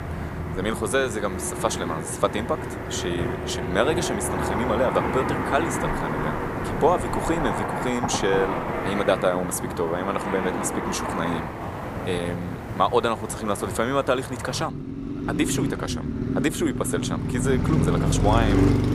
זה מן חוזה, זה גם שפה שלמה, זה שפת אימפקט, ש... שמהרגע שהם שמסתנכרנים עליה, והרבה יותר קל להסתנכרן עליה, כי פה הוויכוחים הם ויכוחים של האם הדאטה היום מספיק טוב, האם אנחנו באמת מספיק משוכנעים, מה עוד אנחנו צריכים לעשות, לפעמים התהליך נתקע שם, עדיף שהוא יתקע שם, עדיף שהוא ייפסל שם, כי זה כלום, זה לקח שבועיים,